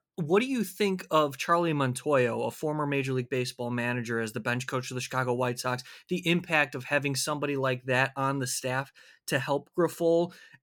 what do you think of Charlie Montoyo, a former Major League Baseball manager as the bench coach of the Chicago White Sox, the impact of having somebody like that on the staff to help Griffol?